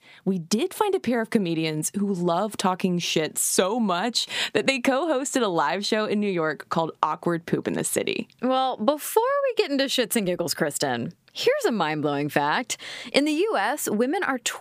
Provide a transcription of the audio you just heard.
we did find a pair of comedians who love talking shit so much that they co-hosted a live show in New York called Awkward Poop in the City. Well, before we get into shits and giggles, Kristen, Here's a mind blowing fact. In the US, women are